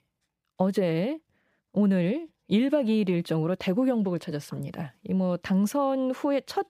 어제 오늘 1박 2일 일정으로 대구 경북을 찾았습니다. 이모 뭐 당선 후에첫